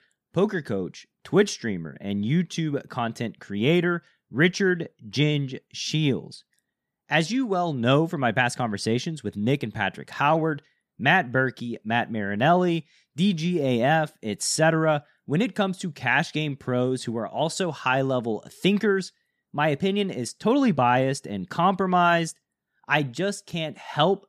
poker coach, Twitch streamer, and YouTube content creator, Richard Ginge Shields. As you well know from my past conversations with Nick and Patrick Howard, Matt Berkey, Matt Marinelli, DGAF, etc., when it comes to cash game pros who are also high level thinkers, my opinion is totally biased and compromised. I just can't help